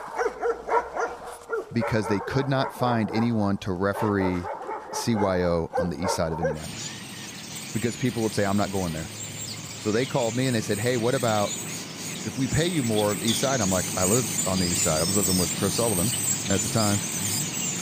because they could not find anyone to referee cyo on the east side of indianapolis because people would say I'm not going there, so they called me and they said, "Hey, what about if we pay you more east side?" I'm like, I live on the east side. I was living with Chris Sullivan mm-hmm. at the time, mm-hmm.